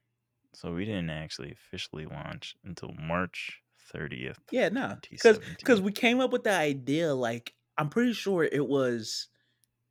so we didn't actually officially launch until march 30th yeah no because we came up with the idea like i'm pretty sure it was